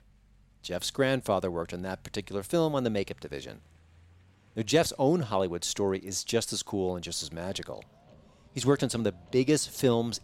Jeff's grandfather worked on that particular film on the makeup division. Now, Jeff's own Hollywood story is just as cool and just as magical. He's worked on some of the biggest films